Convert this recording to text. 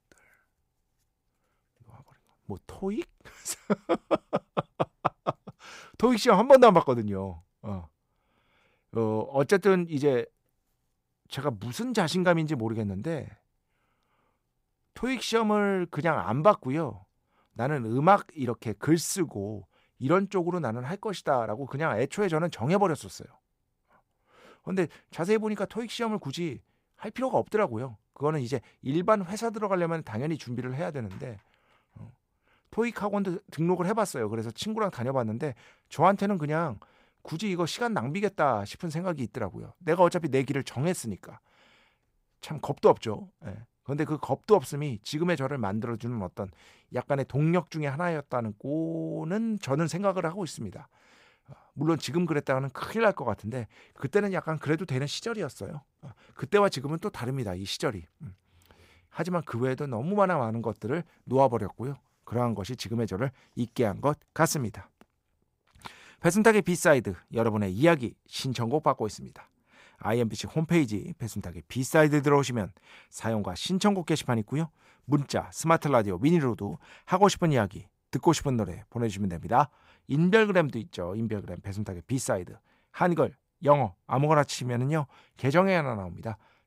뭐 토익? 토익 시험 한 번도 안 봤거든요 어. 어, 어쨌든 이제 제가 무슨 자신감인지 모르겠는데, 토익시험을 그냥 안 봤고요. 나는 음악 이렇게 글쓰고 이런 쪽으로 나는 할 것이다 라고 그냥 애초에 저는 정해버렸었어요. 그런데 자세히 보니까 토익시험을 굳이 할 필요가 없더라고요. 그거는 이제 일반 회사 들어가려면 당연히 준비를 해야 되는데, 토익학원도 등록을 해봤어요. 그래서 친구랑 다녀봤는데, 저한테는 그냥 굳이 이거 시간 낭비겠다 싶은 생각이 있더라고요. 내가 어차피 내 길을 정했으니까 참 겁도 없죠. 예. 그런데 그 겁도 없음이 지금의 저를 만들어주는 어떤 약간의 동력 중에 하나였다는 꼬는 저는 생각을 하고 있습니다. 물론 지금 그랬다는 큰일 날것 같은데 그때는 약간 그래도 되는 시절이었어요. 그때와 지금은 또 다릅니다. 이 시절이 음. 하지만 그 외에도 너무 많아 많은 것들을 놓아 버렸고요. 그러한 것이 지금의 저를 잊게한것 같습니다. 배숨탁의 B사이드, 여러분의 이야기, 신청곡 받고 있습니다. IMBC 홈페이지, 배숨탁의 B사이드에 들어오시면, 사용과 신청곡 게시판 있고요 문자, 스마트 라디오, 미니로드, 하고 싶은 이야기, 듣고 싶은 노래 보내주시면 됩니다. 인별그램도 있죠, 인별그램, 배숨탁의 B사이드. 한글, 영어, 아무거나 치면은요 계정에 하나 나옵니다.